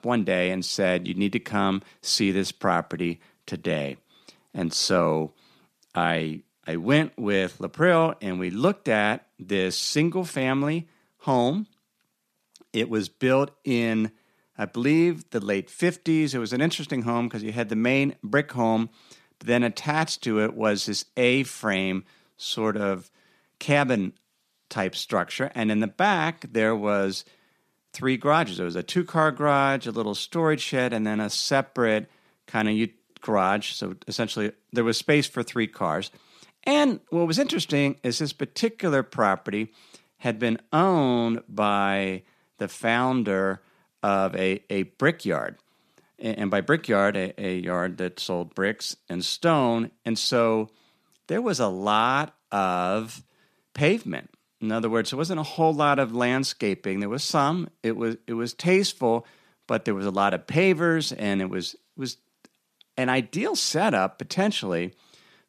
one day and said, You need to come see this property today. And so I, I went with LaPrille and we looked at this single family home. It was built in, I believe, the late fifties. It was an interesting home because you had the main brick home. Then attached to it was this A-frame sort of cabin type structure. And in the back there was three garages. It was a two-car garage, a little storage shed, and then a separate kind of garage. So essentially there was space for three cars. And what was interesting is this particular property had been owned by the founder of a, a brickyard. And by brickyard, a, a yard that sold bricks and stone. And so there was a lot of pavement. In other words, it wasn't a whole lot of landscaping. There was some, it was, it was tasteful, but there was a lot of pavers, and it was, it was an ideal setup potentially